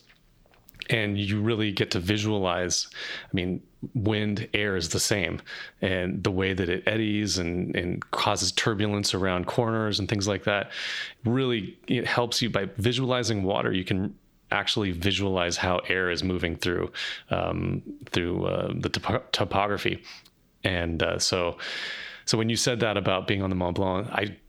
and you really get to visualize i mean wind air is the same and the way that it eddies and, and causes turbulence around corners and things like that really it helps you by visualizing water you can actually visualize how air is moving through um, through uh, the topography and uh, so so when you said that about being on the Mont Blanc, I